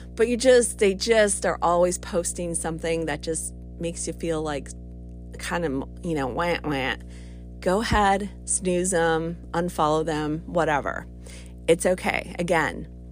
but you just they just are always posting something that just makes you feel like kind of you know wah, wah. go ahead snooze them unfollow them whatever it's okay again